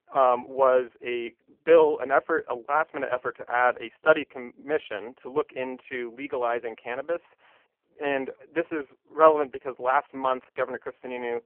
um, was a bill an effort a last minute effort to add a study commission to look into legalizing cannabis and this is relevant because last month governor chris Sununu